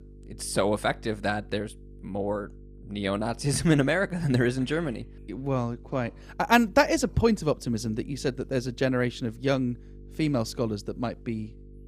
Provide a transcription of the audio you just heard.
a, it's so effective that there's more. Neo Nazism in America than there is in Germany. Well, quite. And that is a point of optimism that you said that there's a generation of young female scholars that might be